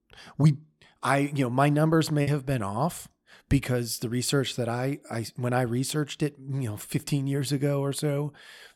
we I, you know, my numbers may have been off because the research that I, I, when I researched it, you know, 15 years ago or so,